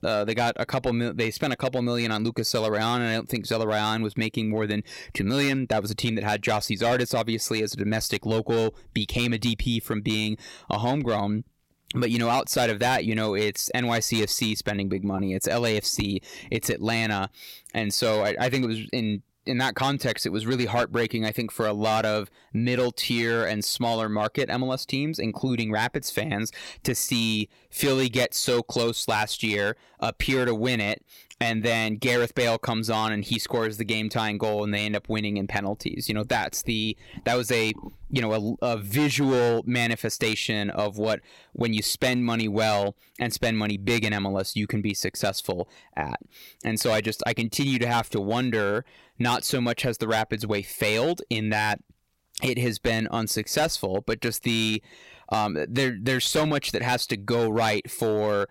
Uh, they got a couple. Mil- they spent a couple million on Lucas Zelarayan, and I don't think Zelarayan was making more than two million. That was a team that had Josie's artists, obviously, as a domestic local became a DP from being a homegrown but you know outside of that you know it's nycfc spending big money it's lafc it's atlanta and so i, I think it was in in that context it was really heartbreaking i think for a lot of middle tier and smaller market mls teams including rapids fans to see philly get so close last year appear to win it and then gareth bale comes on and he scores the game tying goal and they end up winning in penalties you know that's the that was a you know a, a visual manifestation of what when you spend money well and spend money big in mls you can be successful at and so i just i continue to have to wonder not so much has the rapids way failed in that it has been unsuccessful but just the um, there, there's so much that has to go right for